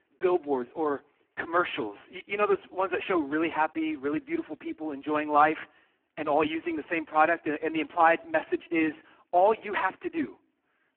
billboards or Commercials, you know those ones that show really happy, really beautiful people enjoying life and all using the same product? And the implied message is all you have to do